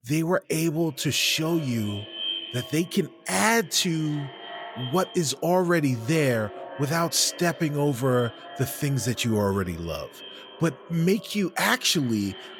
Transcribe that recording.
they were able to show you that they can add to what is already there without stepping over the things that you already love but make you actually